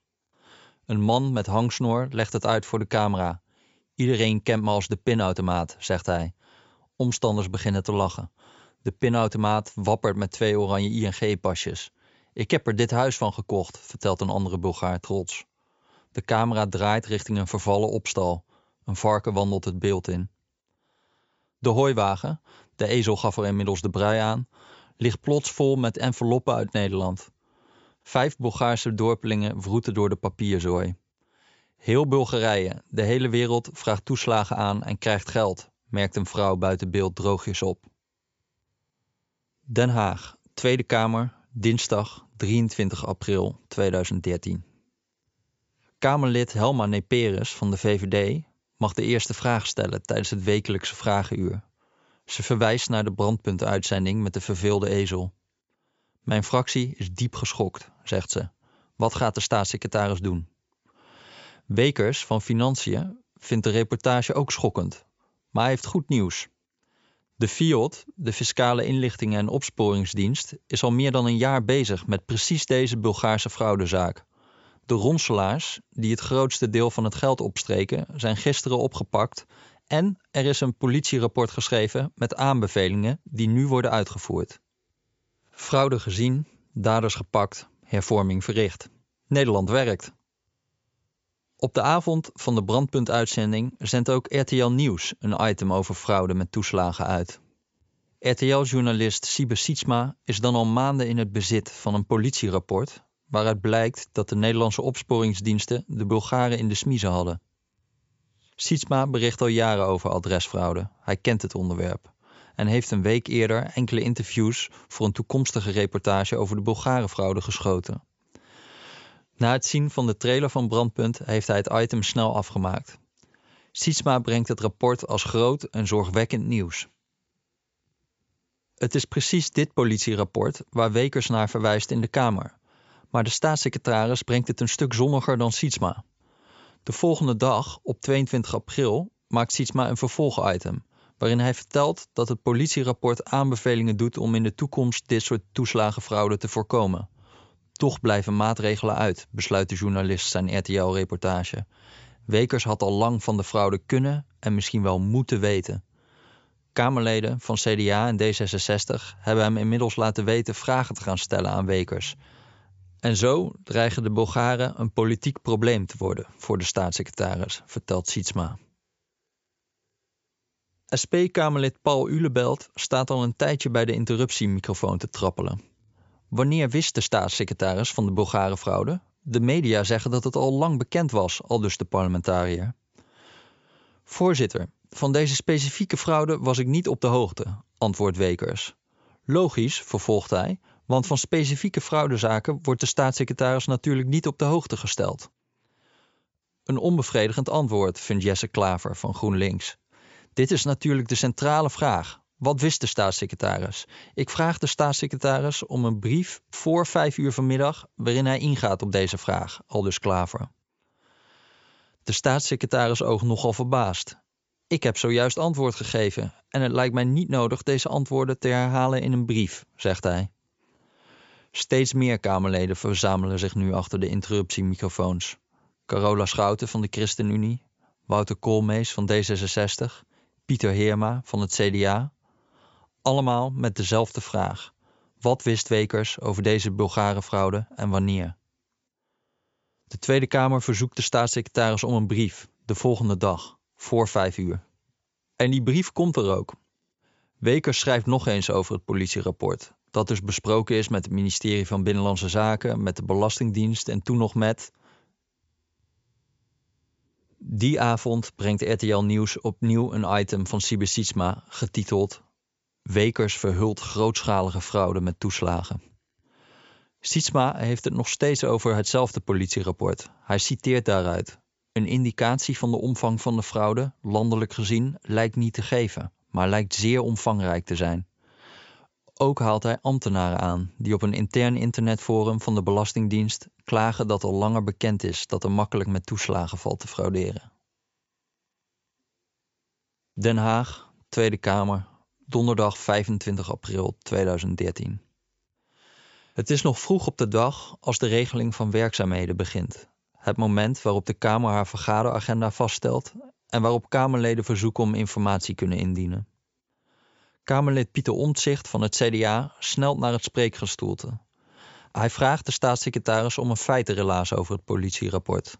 Een man met hangsnor legt het uit voor de camera. Iedereen kent me als de pinautomaat, zegt hij. Omstanders beginnen te lachen. De pinautomaat wappert met twee oranje ING-pasjes. Ik heb er dit huis van gekocht, vertelt een andere Bulgaar trots. De camera draait richting een vervallen opstal, een varken wandelt het beeld in. De hooiwagen, de ezel gaf er inmiddels de brei aan, ligt plots vol met enveloppen uit Nederland. Vijf Bulgaarse dorpelingen vroeten door de papierzooi. Heel Bulgarije, de hele wereld vraagt toeslagen aan en krijgt geld, merkt een vrouw buiten beeld droogjes op. Den Haag, Tweede Kamer, dinsdag 23 april 2013. Kamerlid Helma Neperes van de VVD mag de eerste vraag stellen tijdens het wekelijkse vragenuur. Ze verwijst naar de brandpuntenuitzending met de verveelde ezel. Mijn fractie is diep geschokt, zegt ze. Wat gaat de staatssecretaris doen? Wekers van Financiën vindt de reportage ook schokkend, maar hij heeft goed nieuws. De FIOD, de Fiscale Inlichting en Opsporingsdienst, is al meer dan een jaar bezig met precies deze Bulgaarse fraudezaak. De ronselaars, die het grootste deel van het geld opstreken, zijn gisteren opgepakt en er is een politierapport geschreven met aanbevelingen die nu worden uitgevoerd. Fraude gezien, daders gepakt, hervorming verricht. Nederland werkt. Op de avond van de brandpuntuitzending zendt ook RTL Nieuws een item over fraude met toeslagen uit. RTL-journalist Sibe Sitsma is dan al maanden in het bezit van een politierapport waaruit blijkt dat de Nederlandse opsporingsdiensten de Bulgaren in de smiezen hadden. Sitsma bericht al jaren over adresfraude, hij kent het onderwerp, en heeft een week eerder enkele interviews voor een toekomstige reportage over de Bulgarenfraude geschoten. Na het zien van de trailer van Brandpunt heeft hij het item snel afgemaakt. Sitsma brengt het rapport als groot en zorgwekkend nieuws. Het is precies dit politierapport waar Wekers naar verwijst in de Kamer. Maar de staatssecretaris brengt het een stuk zonniger dan Sitsma. De volgende dag, op 22 april, maakt Sitsma een vervolg-item, waarin hij vertelt dat het politierapport aanbevelingen doet om in de toekomst dit soort toeslagenfraude te voorkomen. Toch blijven maatregelen uit, besluit de journalist zijn RTL-reportage. Wekers had al lang van de fraude kunnen en misschien wel moeten weten. Kamerleden van CDA en D66 hebben hem inmiddels laten weten vragen te gaan stellen aan Wekers. En zo dreigen de Bulgaren een politiek probleem te worden voor de staatssecretaris, vertelt Sietsma. SP-kamerlid Paul Ulebelt staat al een tijdje bij de interruptiemicrofoon te trappelen. Wanneer wist de staatssecretaris van de Bulgare fraude? De media zeggen dat het al lang bekend was, al dus de parlementariër. Voorzitter, van deze specifieke fraude was ik niet op de hoogte, antwoordt Wekers. Logisch, vervolgt hij, want van specifieke fraudezaken wordt de staatssecretaris natuurlijk niet op de hoogte gesteld. Een onbevredigend antwoord, vindt Jesse Klaver van GroenLinks. Dit is natuurlijk de centrale vraag. Wat wist de staatssecretaris? Ik vraag de staatssecretaris om een brief voor vijf uur vanmiddag... waarin hij ingaat op deze vraag, al dus klaver. De staatssecretaris oog nogal verbaasd. Ik heb zojuist antwoord gegeven... en het lijkt mij niet nodig deze antwoorden te herhalen in een brief, zegt hij. Steeds meer Kamerleden verzamelen zich nu achter de interruptiemicrofoons. Carola Schouten van de ChristenUnie... Wouter Koolmees van D66... Pieter Heerma van het CDA... Allemaal met dezelfde vraag. Wat wist Wekers over deze Bulgare fraude en wanneer? De Tweede Kamer verzoekt de staatssecretaris om een brief. De volgende dag, voor vijf uur. En die brief komt er ook. Wekers schrijft nog eens over het politierapport. Dat dus besproken is met het ministerie van Binnenlandse Zaken, met de Belastingdienst en toen nog met... Die avond brengt RTL Nieuws opnieuw een item van Sisma, getiteld... Wekers verhult grootschalige fraude met toeslagen. Sitsma heeft het nog steeds over hetzelfde politierapport. Hij citeert daaruit: "Een indicatie van de omvang van de fraude landelijk gezien lijkt niet te geven, maar lijkt zeer omvangrijk te zijn." Ook haalt hij ambtenaren aan die op een intern internetforum van de belastingdienst klagen dat al langer bekend is dat er makkelijk met toeslagen valt te frauderen. Den Haag, Tweede Kamer. Donderdag 25 april 2013. Het is nog vroeg op de dag als de regeling van werkzaamheden begint. Het moment waarop de Kamer haar vergaderagenda vaststelt... en waarop Kamerleden verzoeken om informatie kunnen indienen. Kamerlid Pieter Ontzicht van het CDA snelt naar het spreekgestoelte. Hij vraagt de staatssecretaris om een feitenrelaas over het politierapport.